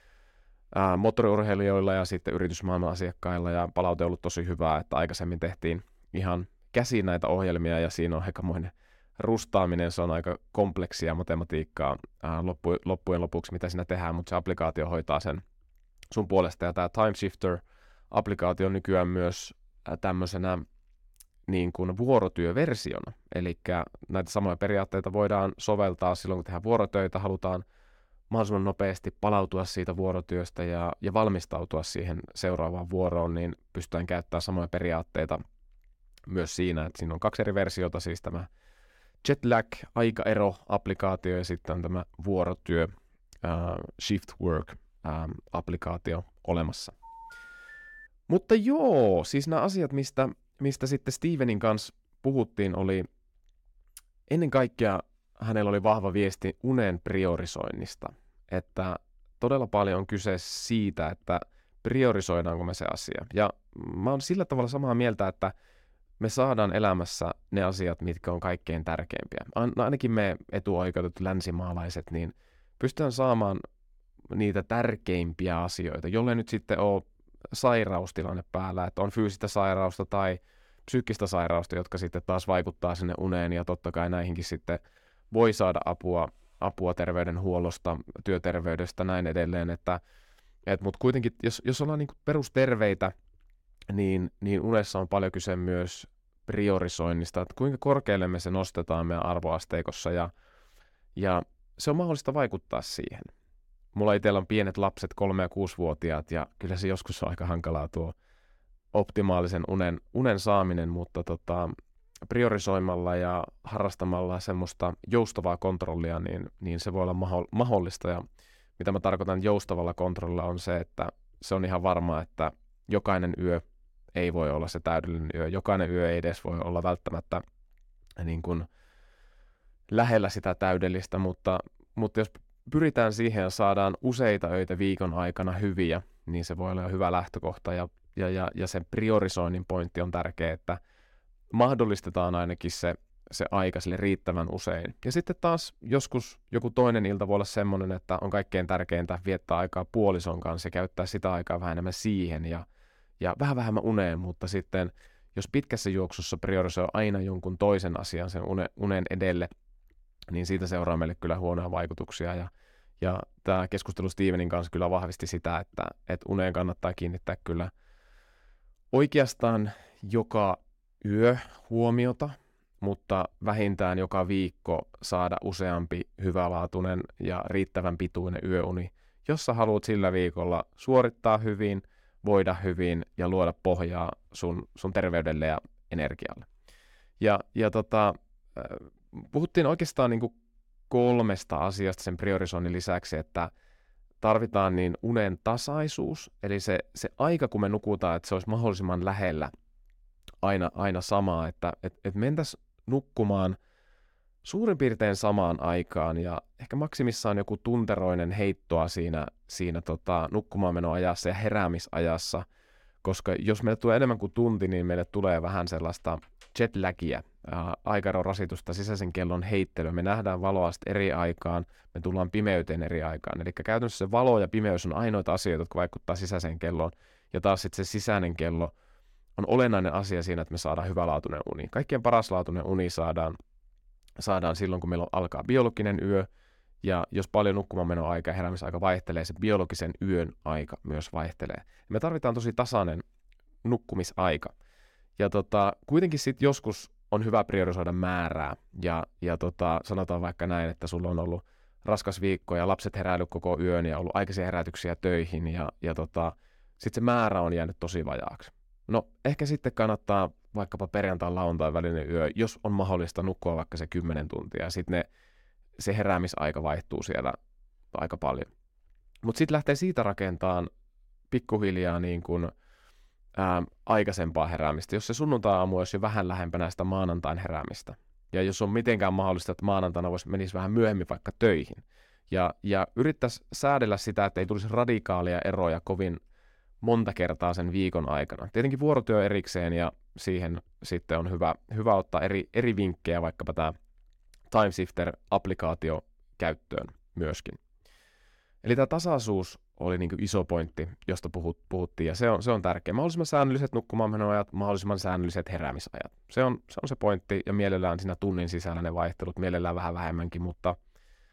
moottoriurheilijoilla ja sitten yritysmaailman asiakkailla ja palaute on ollut tosi hyvää, että aikaisemmin tehtiin ihan käsiin näitä ohjelmia ja siinä on aikamoinen rustaaminen, se on aika kompleksia matematiikkaa loppujen lopuksi, mitä sinä tehdään, mutta se applikaatio hoitaa sen sun puolesta. Ja tämä Time shifter applikaatio nykyään myös tämmöisenä niin kuin vuorotyöversiona. Eli näitä samoja periaatteita voidaan soveltaa silloin, kun tehdään vuorotöitä, halutaan mahdollisimman nopeasti palautua siitä vuorotyöstä ja, ja valmistautua siihen seuraavaan vuoroon, niin pystytään käyttämään samoja periaatteita myös siinä, että siinä on kaksi eri versiota, siis tämä Jetlag, aikaero, applikaatio ja sitten tämä vuorotyö, uh, Shift Work, uh, aplikaatio olemassa. Mutta joo, siis nämä asiat, mistä, mistä sitten Stevenin kanssa puhuttiin, oli ennen kaikkea hänellä oli vahva viesti unen priorisoinnista. Että todella paljon on kyse siitä, että priorisoidaanko me se asia. Ja mä oon sillä tavalla samaa mieltä, että me saadaan elämässä ne asiat, mitkä on kaikkein tärkeimpiä. Ainakin me etuoikeutetut länsimaalaiset, niin pystytään saamaan niitä tärkeimpiä asioita, jolle nyt sitten on sairaustilanne päällä, että on fyysistä sairausta tai psyykkistä sairausta, jotka sitten taas vaikuttaa sinne uneen, ja totta kai näihinkin sitten voi saada apua, apua terveydenhuollosta, työterveydestä näin edelleen. Että, et, mutta kuitenkin, jos, jos ollaan niin perusterveitä, niin, niin unessa on paljon kyse myös priorisoinnista, että kuinka korkealle me se nostetaan meidän arvoasteikossa ja, ja se on mahdollista vaikuttaa siihen. Mulla itsellä on pienet lapset, kolme 3- ja vuotiaat ja kyllä se joskus on aika hankalaa tuo optimaalisen unen, unen saaminen, mutta tota, priorisoimalla ja harrastamalla semmoista joustavaa kontrollia, niin, niin se voi olla maho- mahdollista. Ja mitä mä tarkoitan joustavalla kontrollilla on se, että se on ihan varmaa, että jokainen yö, ei voi olla se täydellinen yö. Jokainen yö ei edes voi olla välttämättä niin kuin lähellä sitä täydellistä, mutta, mutta jos pyritään siihen, ja saadaan useita öitä viikon aikana hyviä, niin se voi olla hyvä lähtökohta. Ja, ja, ja, ja sen priorisoinnin pointti on tärkeä, että mahdollistetaan ainakin se, se aika sille riittävän usein. Ja sitten taas joskus joku toinen ilta voi olla semmoinen, että on kaikkein tärkeintä viettää aikaa puolison kanssa ja käyttää sitä aikaa vähän enemmän siihen. ja ja vähän vähemmän uneen, mutta sitten jos pitkässä juoksussa priorisoi aina jonkun toisen asian sen unen edelle, niin siitä seuraa meille kyllä huonoja vaikutuksia. Ja, ja tämä keskustelu Stevenin kanssa kyllä vahvisti sitä, että, että uneen kannattaa kiinnittää kyllä oikeastaan joka yö huomiota, mutta vähintään joka viikko saada useampi, hyvälaatuinen ja riittävän pituinen yöuni, jos sä haluat sillä viikolla suorittaa hyvin voida hyvin ja luoda pohjaa sun, sun terveydelle ja energialle. Ja, ja tota, puhuttiin oikeastaan niin kuin kolmesta asiasta sen priorisoinnin lisäksi että tarvitaan niin unen tasaisuus, eli se, se aika kun me nukutaan että se olisi mahdollisimman lähellä aina aina samaa että et nukkumaan suurin piirtein samaan aikaan ja ehkä maksimissaan joku tunteroinen heittoa siinä, siinä tota, nukkumaanmenoajassa ja heräämisajassa, koska jos meille tulee enemmän kuin tunti, niin meille tulee vähän sellaista jetlagia, äh, aikaron rasitusta, sisäisen kellon heittelyä. Me nähdään valoa eri aikaan, me tullaan pimeyteen eri aikaan. Eli käytännössä se valo ja pimeys on ainoita asioita, jotka vaikuttavat sisäisen kelloon. Ja taas sitten se sisäinen kello on olennainen asia siinä, että me saadaan hyvälaatuinen uni. Kaikkien paraslaatuinen uni saadaan saadaan silloin, kun meillä on, alkaa biologinen yö. Ja jos paljon meno aika ja aika vaihtelee, se biologisen yön aika myös vaihtelee. Me tarvitaan tosi tasainen nukkumisaika. Ja tota, kuitenkin sit joskus on hyvä priorisoida määrää. Ja, ja tota, sanotaan vaikka näin, että sulla on ollut raskas viikko ja lapset heräilyt koko yön ja ollut aikaisia herätyksiä töihin. Ja, ja tota, sitten se määrä on jäänyt tosi vajaaksi. No ehkä sitten kannattaa vaikkapa perjantai lauantai välinen yö, jos on mahdollista nukkua vaikka se 10 tuntia, sitten se heräämisaika vaihtuu siellä aika paljon. Mutta sitten lähtee siitä rakentamaan pikkuhiljaa niin kun, ää, aikaisempaa heräämistä, jos se sunnuntai aamu olisi jo vähän lähempänä sitä maanantain heräämistä. Ja jos on mitenkään mahdollista, että maanantaina voisi menisi vähän myöhemmin vaikka töihin. Ja, ja yrittäisi säädellä sitä, että ei tulisi radikaalia eroja kovin monta kertaa sen viikon aikana. Tietenkin vuorotyö erikseen ja siihen sitten on hyvä, hyvä, ottaa eri, eri vinkkejä vaikkapa tämä Time Shifter-applikaatio käyttöön myöskin. Eli tämä tasaisuus oli niin iso pointti, josta puhut, puhuttiin, ja se on, se on tärkeä. Mahdollisimman säännölliset nukkumaanmenoajat, mahdollisimman säännölliset heräämisajat. Se on, se on se pointti, ja mielellään siinä tunnin sisällä ne vaihtelut, mielellään vähän vähemmänkin, mutta